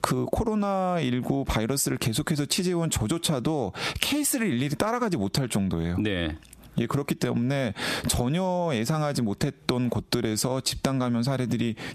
코로나19 바이러스를 계속해서 치지온 저조차도 케이스를 일일이 따라가지 못할 정도예요 네. 예, 그렇기 때문에 전혀 예상하지 못했던 곳들에서 집단감염 사례들이